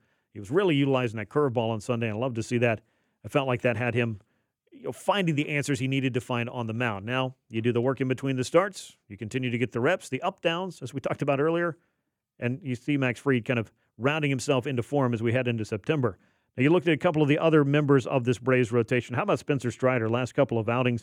he was really utilizing that curveball on Sunday. I love to see that. I felt like that had him you know, finding the answers he needed to find on the mound. Now, you do the work in between the starts. You continue to get the reps, the up downs, as we talked about earlier. And you see Max Freed kind of rounding himself into form as we head into September. Now, you looked at a couple of the other members of this Braves rotation. How about Spencer Strider? Last couple of